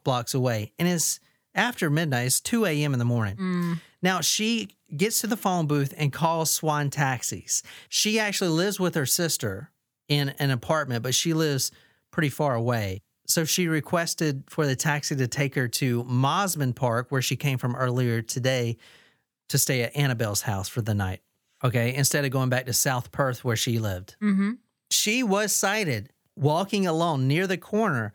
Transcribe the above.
blocks away and it's after midnight, it's 2 a.m. in the morning. Mm. Now, she gets to the phone booth and calls Swan Taxis. She actually lives with her sister in an apartment, but she lives pretty far away so she requested for the taxi to take her to mosman park where she came from earlier today to stay at annabelle's house for the night okay instead of going back to south perth where she lived mm-hmm. she was sighted walking alone near the corner